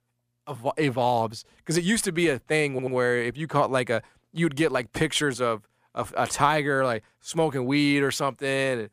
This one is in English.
ev- evolves. Because it used to be a thing where if you caught like a, you'd get like pictures of, of a tiger like smoking weed or something.